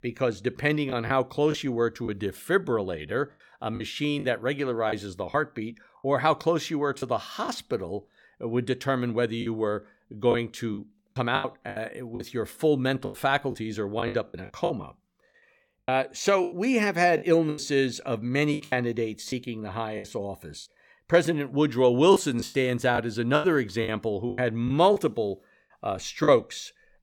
because depending on how close you were to a defibrillator, a machine that regularizes the heartbeat, or how close you were to the hospital it would determine whether you were going to come out uh, with your full mental faculties or wind up in a coma. Uh, so, we have had illnesses of many candidates seeking the highest office. President Woodrow Wilson stands out as another example who had multiple uh, strokes,